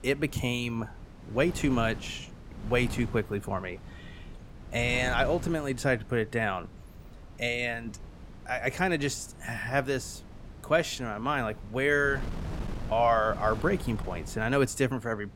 it became way too much way too quickly for me and i ultimately decided to put it down and i, I kind of just have this question in my mind like where are our breaking points. And I know it's different for every